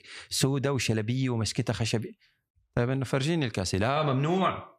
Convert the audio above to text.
سودا وشلبية ومسكتها خشبية طيب انه فرجيني الكاسه لا ممنوع